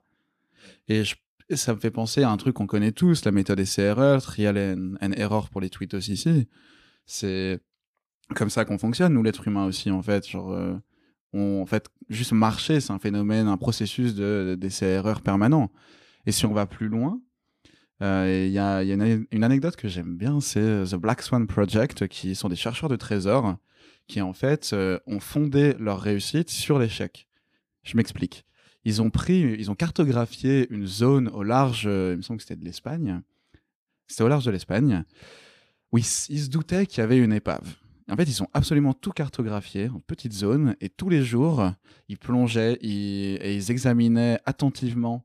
Et, je, et ça me fait penser à un truc qu'on connaît tous, la méthode SCRL, trial and an error pour les tweets aussi, si. C'est comme ça qu'on fonctionne, nous, l'être humain aussi, en fait, genre, euh ont en fait, juste marcher, c'est un phénomène, un processus de des de permanent. permanent Et si on va plus loin, il euh, y a, y a une, une anecdote que j'aime bien, c'est The Black Swan Project, qui sont des chercheurs de trésors, qui en fait euh, ont fondé leur réussite sur l'échec. Je m'explique. Ils ont pris, ils ont cartographié une zone au large, il me semble que c'était de l'Espagne, c'était au large de l'Espagne. Oui, ils, ils se doutaient qu'il y avait une épave. En fait, ils ont absolument tout cartographié en petites zones, et tous les jours, ils plongeaient, ils... et ils examinaient attentivement